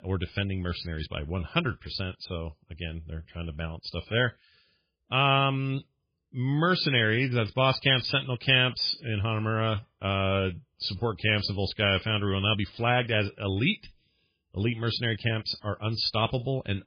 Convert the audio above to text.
or defending mercenaries by 100%. So again, they're trying to balance stuff there. Um, mercenaries, that's boss camps, sentinel camps in Hanamura. Uh, support camps of Volskaya Foundry will now be flagged as elite. Elite mercenary camps are unstoppable and